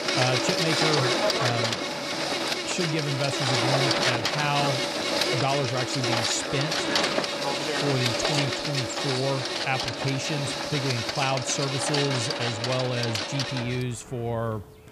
uh, Chipmaker um, should give investors a glimpse at how dollars are actually being spent for the 2024 applications, particularly in cloud services, as well as GPUs for